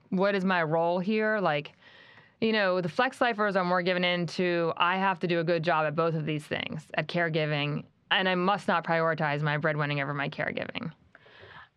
what is my role here? Like you know, the flex lifers are more given into I have to do a good job at both of these things, at caregiving and I must not prioritize my breadwinning over my caregiving.